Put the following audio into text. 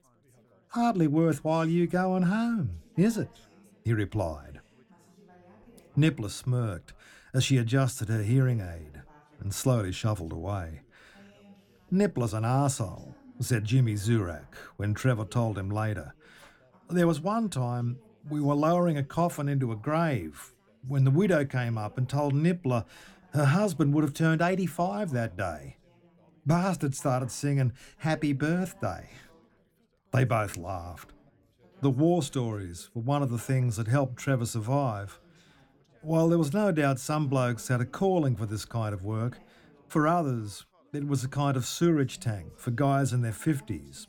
Hardly worth while you going home, is it? He replied. Nibbler smirked as she adjusted her hearing aid and slowly shuffled away. Nipplas an arsehole, said Jimmy Zurak when Trevor told him later. There was one time we were lowering a coffin into a grave when the widow came up and told nibbler her husband would have turned eighty five that day bastard started singing happy birthday they both laughed the war stories were one of the things that helped trevor survive. while there was no doubt some blokes had a calling for this kind of work for others it was a kind of sewerage tank for guys in their fifties